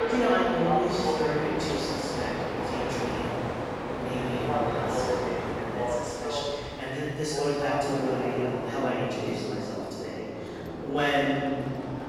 you know i only started to suspect it was a dream maybe in the last couple of minutes, especially and th- this goes back to what I um how I introduced myself today when